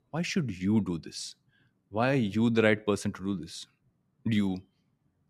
why should you do this why are you the right person to do this do you